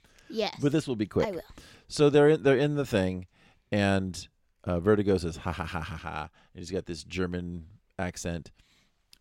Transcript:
Yes. But this will be quick. I will. So they're in they're in the thing, and uh, Vertigo says, "Ha ha ha ha ha!" And he's got this German accent,